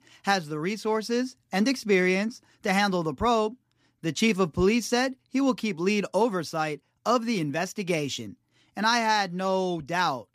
has the resources and experience to handle the probe, the chief of police said he will keep lead oversight of the investigation. And I had no doubt.